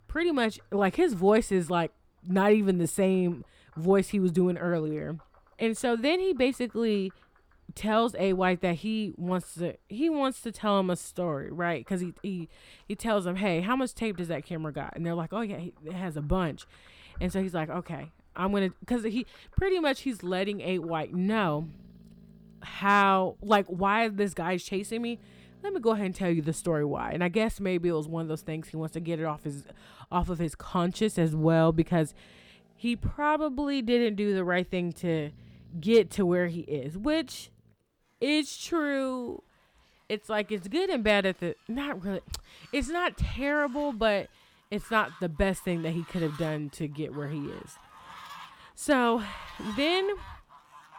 pretty much like his voice is like not even the same voice he was doing earlier. And so then he basically Tells a white that he wants to he wants to tell him a story, right? Because he, he he tells him, hey, how much tape does that camera got? And they're like, oh yeah, it has a bunch. And so he's like, okay, I'm gonna because he pretty much he's letting a white know how like why this guy's chasing me. Let me go ahead and tell you the story why. And I guess maybe it was one of those things he wants to get it off his off of his conscience as well because he probably didn't do the right thing to get to where he is, which. It's true. It's like it's good and bad at the not really, it's not terrible, but it's not the best thing that he could have done to get where he is. So then